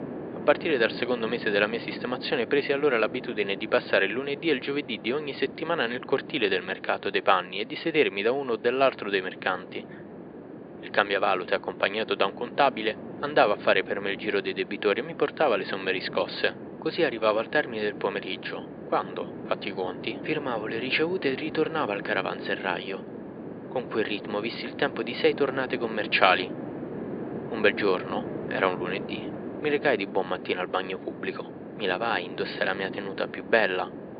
A partire dal secondo mese della mia sistemazione presi allora l'abitudine di passare il lunedì e il giovedì di ogni settimana nel cortile del mercato dei panni e di sedermi da uno o dell'altro dei mercanti. Il cambiavalute, accompagnato da un contabile, andava a fare per me il giro dei debitori e mi portava le somme riscosse. Così arrivavo al termine del pomeriggio, quando, fatti i conti, firmavo le ricevute e ritornavo al caravanserraglio. Con quel ritmo vissi il tempo di sei tornate commerciali. Un bel giorno, era un lunedì, mi recai di buon mattino al bagno pubblico, mi lavai, indossai la mia tenuta più bella,